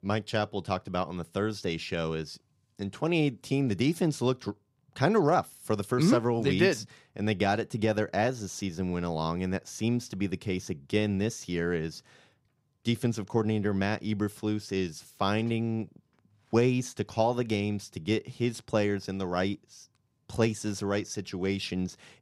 mike chappell talked about on the thursday show is in 2018 the defense looked kind of rough for the first mm-hmm. several they weeks did. and they got it together as the season went along and that seems to be the case again this year is defensive coordinator matt eberflus is finding ways to call the games to get his players in the right places the right situations